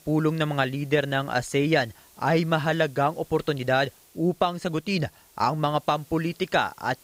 ng mga lider ng ASEAN ay mahalagang oportunidad upang sagutin ang mga pampolitika at